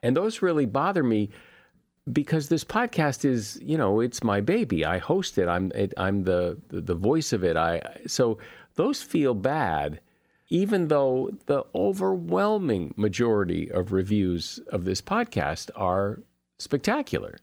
and those really bother me because this podcast is you know it's my baby. I host it. I'm it, I'm the, the the voice of it. I so those feel bad, even though the overwhelming majority of reviews of this podcast are. Spectacular